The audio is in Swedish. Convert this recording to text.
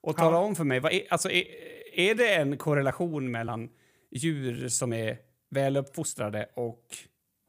och ha. tala om för mig... Vad är, alltså, är, är det en korrelation mellan djur som är väl uppfostrade och